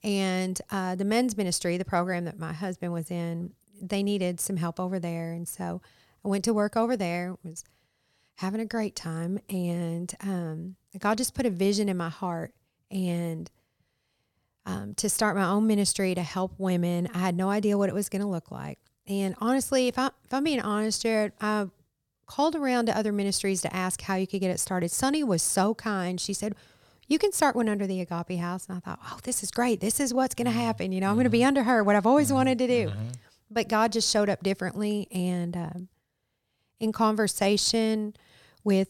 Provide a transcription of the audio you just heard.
And uh, the men's ministry, the program that my husband was in, they needed some help over there, and so I went to work over there. It was. Having a great time, and um God just put a vision in my heart and um to start my own ministry to help women. I had no idea what it was going to look like, and honestly, if I'm if I'm being honest, Jared, I called around to other ministries to ask how you could get it started. Sunny was so kind; she said you can start one under the Agape House, and I thought, oh, this is great. This is what's going to happen. You know, I'm mm-hmm. going to be under her. What I've always mm-hmm. wanted to do, mm-hmm. but God just showed up differently, and. Um, in conversation